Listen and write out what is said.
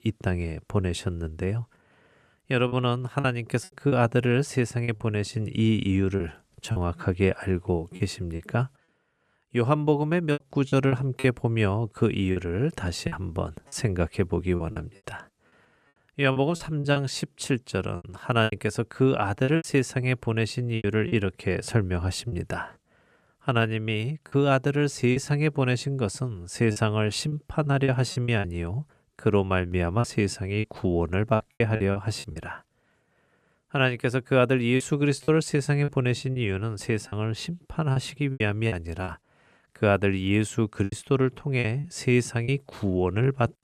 이 땅에 보내셨는데요. 여러분은 하나님께서 그 아들을 세상에 보내신 이 이유를 정확하게 알고 계십니까? 요한복음의 몇 구절을 함께 보며 그 이유를 다시 한번 생각해 보기 원합니다. 요한복음 3장 17절은 하나님께서 그 아들을 세상에 보내신 이유를 이렇게 설명하십니다. 하나님이 그 아들을 세상에 보내신 것은 세상을 심판하려 하심이 아니요. 그로 말미암아 세상이 구원을 받게 하려 하십니다. 하나님께서 그 아들 예수 그리스도를 세상에 보내신 이유는 세상을 심판하시기 위함이 아니라. 그 아들 예수 그리스도를 통해 세상이 구원을